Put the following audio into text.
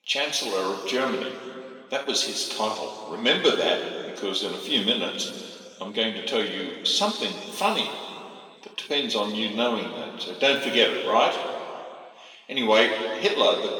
Chancellor of Germany, that was his title. Remember that because in a few minutes I'm going to tell you something funny that depends on you knowing that. So don't forget it, right? Anyway, Hitler, the